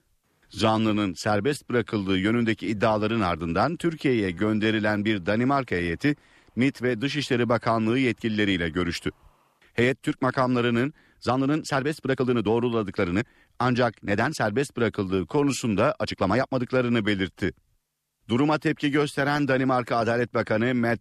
Zanlının serbest bırakıldığı yönündeki iddiaların ardından Türkiye'ye gönderilen bir Danimarka heyeti MIT ve Dışişleri Bakanlığı yetkilileriyle görüştü. Heyet Türk makamlarının zanlının serbest bırakıldığını doğruladıklarını ancak neden serbest bırakıldığı konusunda açıklama yapmadıklarını belirtti. Duruma tepki gösteren Danimarka Adalet Bakanı